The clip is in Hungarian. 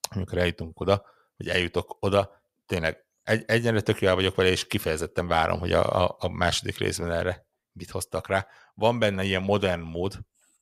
amikor eljutunk oda, hogy eljutok oda. Tényleg egy, egyenre vagyok vele, és kifejezetten várom, hogy a, a, a második részben erre mit hoztak rá. Van benne ilyen modern mód,